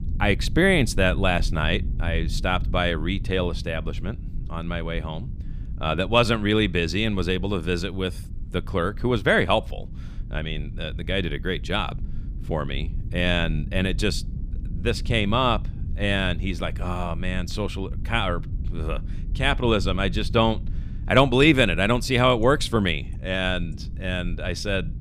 I experienced that last night. I stopped by a retail establishment on my way home uh, that wasn't really busy and was able to visit with the clerk who was very helpful. I mean the, the guy did a great job for me and and it just this came up and he's like, oh man, social capitalism I just don't I don't believe in it. I don't see how it works for me and and I said,